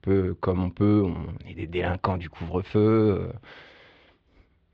peu comme on peut. On est des délinquants du couvre-feu.